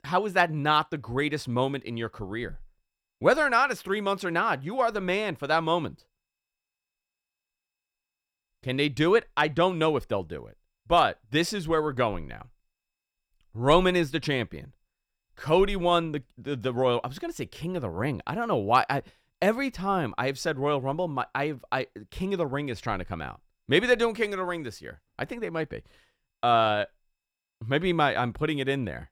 how is that not the greatest moment in your career? Whether or not it's three months or not, you are the man for that moment. Can they do it? I don't know if they'll do it. But this is where we're going now. Roman is the champion. Cody won the, the, the Royal. I was gonna say King of the Ring. I don't know why. I every time I have said Royal Rumble, my I've, i King of the Ring is trying to come out. Maybe they're doing King of the Ring this year. I think they might be. Uh maybe my I'm putting it in there